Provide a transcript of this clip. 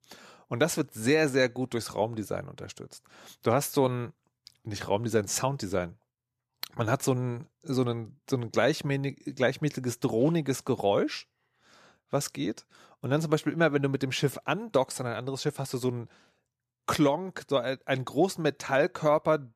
und das wird sehr sehr gut durchs Raumdesign unterstützt. Du hast so ein nicht Raumdesign Sounddesign. Man hat so ein so ein, so ein gleichmäßiges drohniges Geräusch, was geht. Und dann zum Beispiel immer, wenn du mit dem Schiff andockst an ein anderes Schiff, hast du so ein Klonk, so ein einen großen Metallkörper